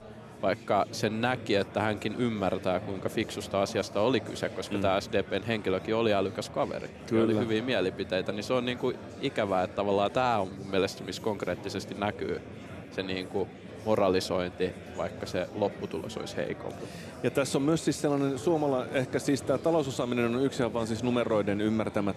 Vaikka sen näki, että hänkin ymmärtää, kuinka fiksusta asiasta oli kyse, koska mm. tämä SDPn henkilökin oli älykäs kaveri. Kyllä. Se oli hyviä mielipiteitä, niin se on niin kuin ikävää, että tavallaan tämä on mun mielestä, missä konkreettisesti näkyy, se niin moralisointi, vaikka se lopputulos olisi heikompi. Ja tässä on myös siis sellainen suomala, ehkä siis tämä talousosaaminen on yksi vaan siis numeroiden